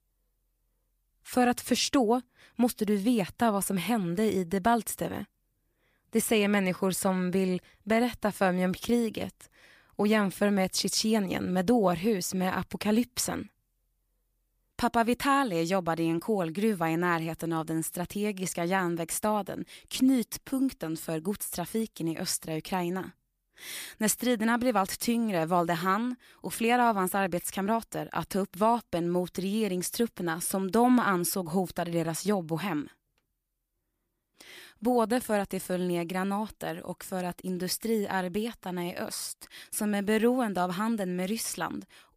För att förstå måste du veta vad som hände i Debaltsteve. Det säger människor som vill berätta för mig om kriget och jämför med Tjetjenien med dårhus med apokalypsen. Pappa Vitaly jobbade i en kolgruva i närheten av den strategiska järnvägstaden, knutpunkten för godstrafiken i östra Ukraina. När striderna blev allt tyngre valde han och flera av hans arbetskamrater att ta upp vapen mot regeringstrupperna som de ansåg hotade deras jobb och hem. Både för att det föll ner granater och för att industriarbetarna i öst, som är beroende av handeln med Ryssland,